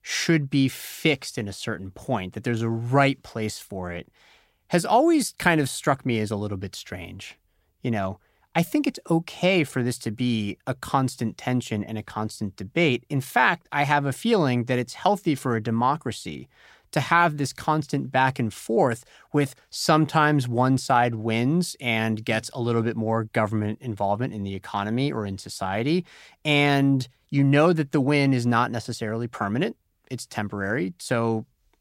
should be fixed in a certain point—that there's a right place for it—has always kind of struck me as a little bit strange. You know. I think it's okay for this to be a constant tension and a constant debate. In fact, I have a feeling that it's healthy for a democracy to have this constant back and forth with sometimes one side wins and gets a little bit more government involvement in the economy or in society. And you know that the win is not necessarily permanent, it's temporary. So,